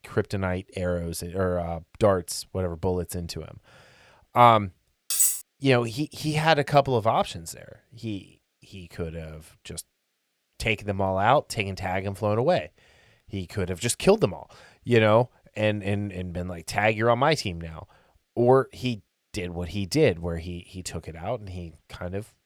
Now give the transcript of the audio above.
kryptonite arrows or uh darts whatever bullets into him um you know he he had a couple of options there he he could have just taken them all out taken tag and flown away he could have just killed them all you know and and and been like tag you're on my team now or he did what he did, where he, he took it out and he kind of